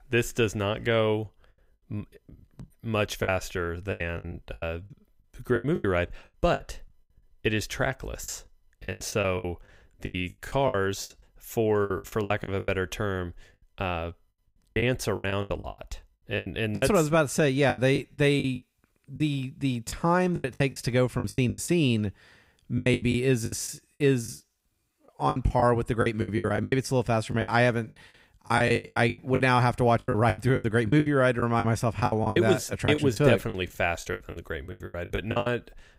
this does not go much faster than a uh, great movie ride, but it is trackless, and so the cars, for for lack of a better term, uh, dance around a lot. And and that's, that's what I was about to say. Yeah, they they the the time that it takes to go from scene to scene maybe is this, is on par with the great movie ride. Maybe it's a little faster. I haven't. I, I would now have to watch a ride through of the Great Movie Ride to remind myself how long it that was attraction It was took. definitely faster than the Great Movie Ride, but not